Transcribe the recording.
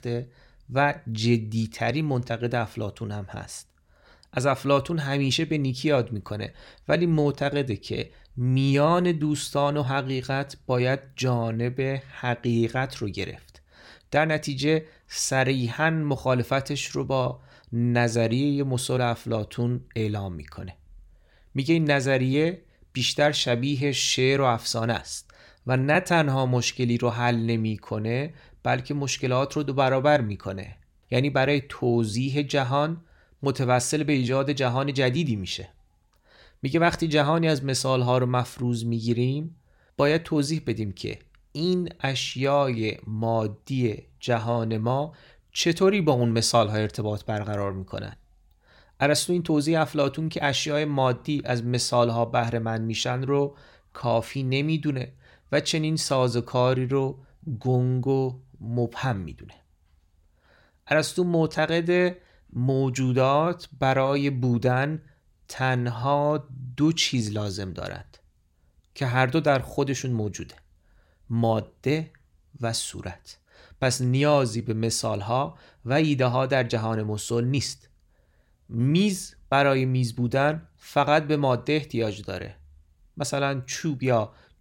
و جدیتری منتقد افلاتون هم هست از افلاتون همیشه به نیکی یاد میکنه ولی معتقده که میان دوستان و حقیقت باید جانب حقیقت رو گرفت در نتیجه صریحا مخالفتش رو با نظریه مسل افلاتون اعلام میکنه میگه این نظریه بیشتر شبیه شعر و افسانه است و نه تنها مشکلی رو حل نمیکنه بلکه مشکلات رو دو برابر میکنه یعنی برای توضیح جهان متوسل به ایجاد جهان جدیدی میشه میگه وقتی جهانی از مثال رو مفروض میگیریم باید توضیح بدیم که این اشیای مادی جهان ما چطوری با اون مثال ارتباط برقرار میکنن ارسطو این توضیح افلاتون که اشیای مادی از مثال ها بهره میشن رو کافی نمیدونه و چنین سازکاری رو گنگ و مبهم میدونه ارسطو معتقد موجودات برای بودن تنها دو چیز لازم دارند که هر دو در خودشون موجوده ماده و صورت پس نیازی به مثال ها و ایده ها در جهان مصول نیست میز برای میز بودن فقط به ماده احتیاج داره مثلا چوب یا